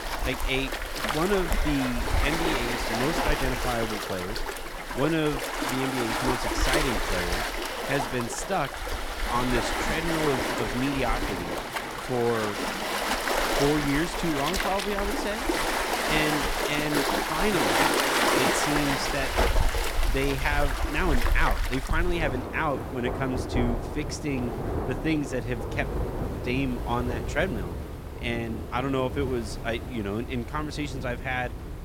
Like a one of the NBA's most identifiable players, one of the NBA's most exciting players has been stuck on this treadmill of of mediocrity for four years too long, probably I would say, and and finally it seems that. They have now an out. They finally have an out when it comes to fixing the things that have kept Dame on that treadmill. And I don't know if it was I, you know, in, in conversations I've had